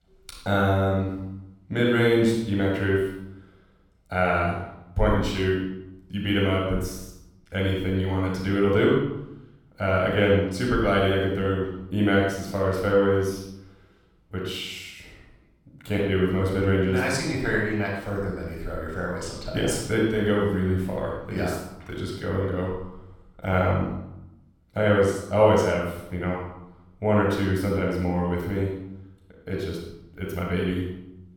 Um, Mid range, Emac Truth, uh, point and shoot you beat them up it's anything you want it to do it'll do uh, again super glidy i can throw EMACs as far as fairways which can't do with most mid-ranges now, i've seen you throw your emac further than you throw your fairway sometimes yeah they, they go really far they yeah. just they just go and go um, i always always have you know one or two sometimes more with me it's just it's my baby